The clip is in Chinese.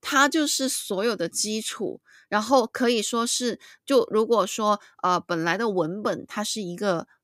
他就是所有的基础，然后可以说是就如果说呃本来的文本它是一个。